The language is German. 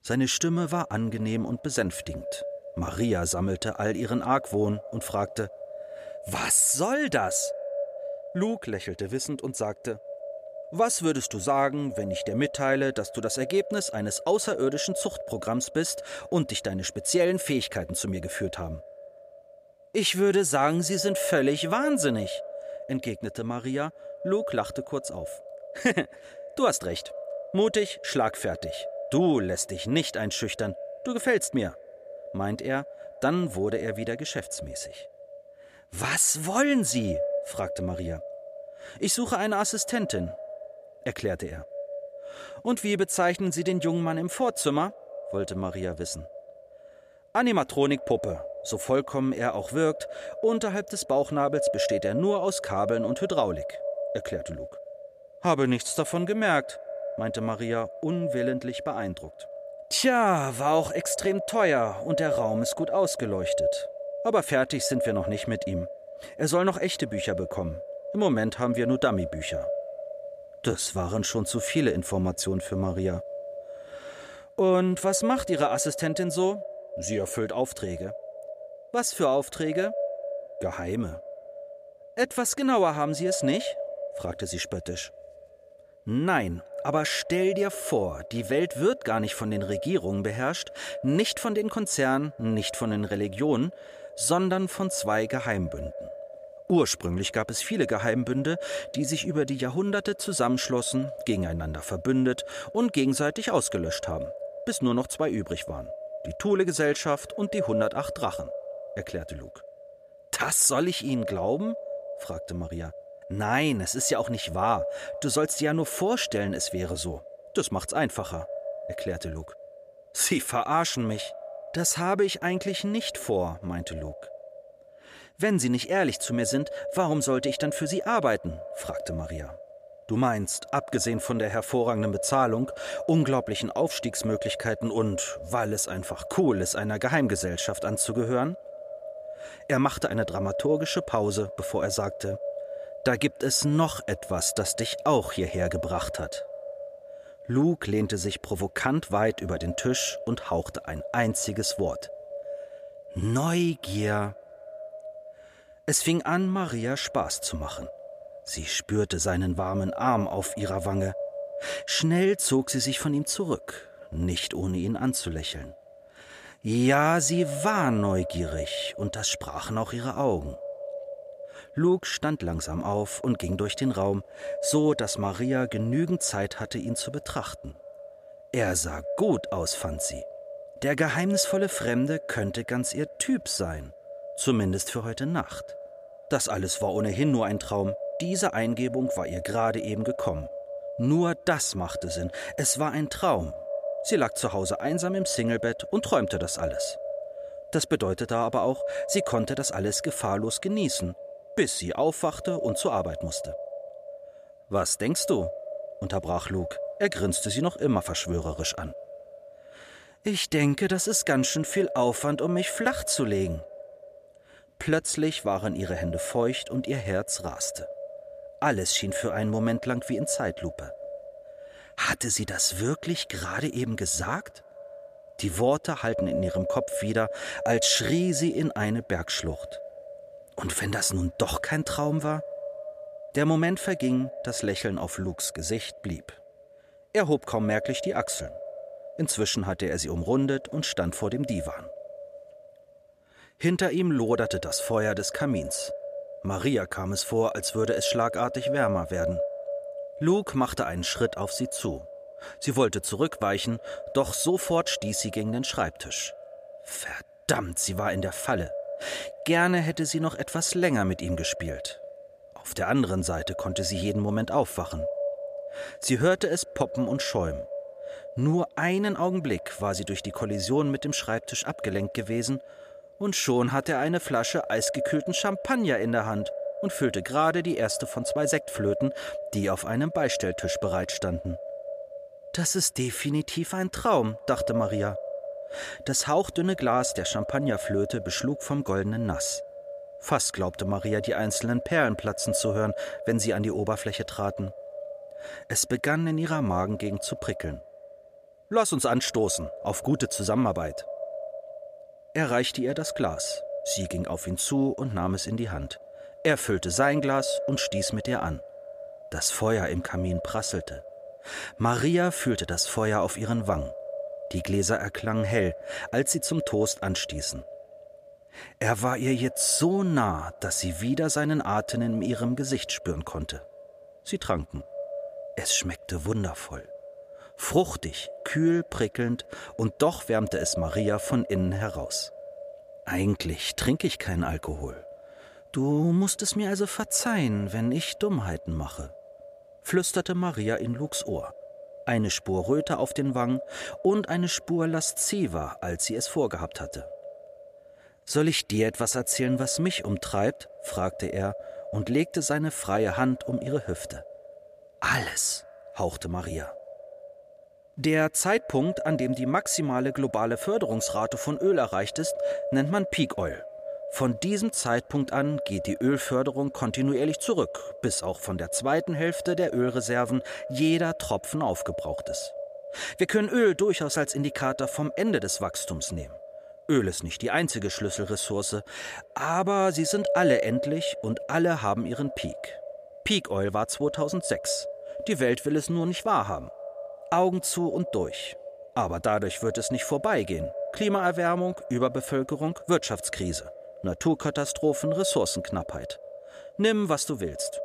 Seine Stimme war angenehm und besänftigend. Maria sammelte all ihren Argwohn und fragte: Was soll das? Luke lächelte wissend und sagte: Was würdest du sagen, wenn ich dir mitteile, dass du das Ergebnis eines außerirdischen Zuchtprogramms bist und dich deine speziellen Fähigkeiten zu mir geführt haben? Ich würde sagen, sie sind völlig wahnsinnig, entgegnete Maria. Luke lachte kurz auf: Du hast recht. Mutig, schlagfertig. Du lässt dich nicht einschüchtern. Du gefällst mir. Meint er, dann wurde er wieder geschäftsmäßig. Was wollen Sie? fragte Maria. Ich suche eine Assistentin, erklärte er. Und wie bezeichnen Sie den jungen Mann im Vorzimmer? wollte Maria wissen. Animatronikpuppe, so vollkommen er auch wirkt. Unterhalb des Bauchnabels besteht er nur aus Kabeln und Hydraulik, erklärte Luke. Habe nichts davon gemerkt, meinte Maria unwillentlich beeindruckt. Tja, war auch extrem teuer und der Raum ist gut ausgeleuchtet. Aber fertig sind wir noch nicht mit ihm. Er soll noch echte Bücher bekommen. Im Moment haben wir nur Dummy-Bücher. Das waren schon zu viele Informationen für Maria. Und was macht Ihre Assistentin so? Sie erfüllt Aufträge. Was für Aufträge? Geheime. Etwas genauer haben Sie es nicht? fragte sie spöttisch. Nein. Aber stell dir vor, die Welt wird gar nicht von den Regierungen beherrscht, nicht von den Konzernen, nicht von den Religionen, sondern von zwei Geheimbünden. Ursprünglich gab es viele Geheimbünde, die sich über die Jahrhunderte zusammenschlossen, gegeneinander verbündet und gegenseitig ausgelöscht haben, bis nur noch zwei übrig waren. Die Thule Gesellschaft und die 108 Drachen, erklärte Luke. Das soll ich Ihnen glauben? fragte Maria. Nein, es ist ja auch nicht wahr. Du sollst dir ja nur vorstellen, es wäre so. Das macht's einfacher, erklärte Luke. Sie verarschen mich. Das habe ich eigentlich nicht vor, meinte Luke. Wenn Sie nicht ehrlich zu mir sind, warum sollte ich dann für Sie arbeiten? fragte Maria. Du meinst, abgesehen von der hervorragenden Bezahlung, unglaublichen Aufstiegsmöglichkeiten und weil es einfach cool ist, einer Geheimgesellschaft anzugehören? Er machte eine dramaturgische Pause, bevor er sagte, da gibt es noch etwas, das dich auch hierher gebracht hat. Luke lehnte sich provokant weit über den Tisch und hauchte ein einziges Wort Neugier. Es fing an, Maria Spaß zu machen. Sie spürte seinen warmen Arm auf ihrer Wange. Schnell zog sie sich von ihm zurück, nicht ohne ihn anzulächeln. Ja, sie war neugierig, und das sprachen auch ihre Augen. Luke stand langsam auf und ging durch den Raum, so dass Maria genügend Zeit hatte, ihn zu betrachten. Er sah gut aus, fand sie. Der geheimnisvolle Fremde könnte ganz ihr Typ sein, zumindest für heute Nacht. Das alles war ohnehin nur ein Traum, diese Eingebung war ihr gerade eben gekommen. Nur das machte Sinn. Es war ein Traum. Sie lag zu Hause einsam im Singlebett und träumte das alles. Das bedeutete aber auch, sie konnte das alles gefahrlos genießen bis sie aufwachte und zur Arbeit musste. Was denkst du? unterbrach Luke. Er grinste sie noch immer verschwörerisch an. Ich denke, das ist ganz schön viel Aufwand, um mich flach zu legen. Plötzlich waren ihre Hände feucht und ihr Herz raste. Alles schien für einen Moment lang wie in Zeitlupe. Hatte sie das wirklich gerade eben gesagt? Die Worte halten in ihrem Kopf wieder, als schrie sie in eine Bergschlucht. Und wenn das nun doch kein Traum war? Der Moment verging, das Lächeln auf Lukes Gesicht blieb. Er hob kaum merklich die Achseln. Inzwischen hatte er sie umrundet und stand vor dem Divan. Hinter ihm loderte das Feuer des Kamins. Maria kam es vor, als würde es schlagartig wärmer werden. Luke machte einen Schritt auf sie zu. Sie wollte zurückweichen, doch sofort stieß sie gegen den Schreibtisch. Verdammt, sie war in der Falle. Gerne hätte sie noch etwas länger mit ihm gespielt. Auf der anderen Seite konnte sie jeden Moment aufwachen. Sie hörte es poppen und schäumen. Nur einen Augenblick war sie durch die Kollision mit dem Schreibtisch abgelenkt gewesen und schon hatte er eine Flasche eisgekühlten Champagner in der Hand und füllte gerade die erste von zwei Sektflöten, die auf einem Beistelltisch bereitstanden. Das ist definitiv ein Traum, dachte Maria. Das hauchdünne Glas der Champagnerflöte beschlug vom goldenen Nass. Fast glaubte Maria, die einzelnen Perlen platzen zu hören, wenn sie an die Oberfläche traten. Es begann in ihrer Magengegend zu prickeln. Lass uns anstoßen, auf gute Zusammenarbeit. Er reichte ihr das Glas. Sie ging auf ihn zu und nahm es in die Hand. Er füllte sein Glas und stieß mit ihr an. Das Feuer im Kamin prasselte. Maria fühlte das Feuer auf ihren Wangen. Die Gläser erklangen hell, als sie zum Toast anstießen. Er war ihr jetzt so nah, dass sie wieder seinen Atem in ihrem Gesicht spüren konnte. Sie tranken. Es schmeckte wundervoll. Fruchtig, kühl, prickelnd, und doch wärmte es Maria von innen heraus. Eigentlich trinke ich keinen Alkohol. Du musst es mir also verzeihen, wenn ich Dummheiten mache, flüsterte Maria in Lux Ohr eine Spur Röte auf den Wangen und eine Spur lasziver, als sie es vorgehabt hatte. Soll ich dir etwas erzählen, was mich umtreibt? fragte er und legte seine freie Hand um ihre Hüfte. Alles, hauchte Maria. Der Zeitpunkt, an dem die maximale globale Förderungsrate von Öl erreicht ist, nennt man Peak Oil. Von diesem Zeitpunkt an geht die Ölförderung kontinuierlich zurück, bis auch von der zweiten Hälfte der Ölreserven jeder Tropfen aufgebraucht ist. Wir können Öl durchaus als Indikator vom Ende des Wachstums nehmen. Öl ist nicht die einzige Schlüsselressource, aber sie sind alle endlich und alle haben ihren Peak. Peak-Oil war 2006. Die Welt will es nur nicht wahrhaben. Augen zu und durch. Aber dadurch wird es nicht vorbeigehen. Klimaerwärmung, Überbevölkerung, Wirtschaftskrise. Naturkatastrophen, Ressourcenknappheit. Nimm, was du willst.